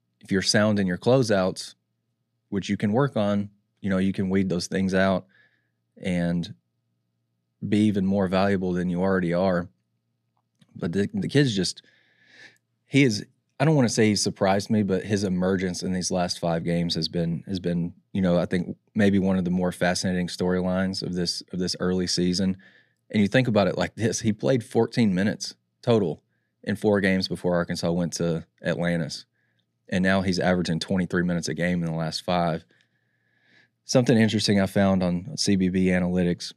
If you're sound in your closeouts, which you can work on, you know you can weed those things out and be even more valuable than you already are but the, the kids just he is i don't want to say he surprised me but his emergence in these last five games has been has been you know i think maybe one of the more fascinating storylines of this of this early season and you think about it like this he played 14 minutes total in four games before arkansas went to atlantis and now he's averaging 23 minutes a game in the last five something interesting i found on CBB analytics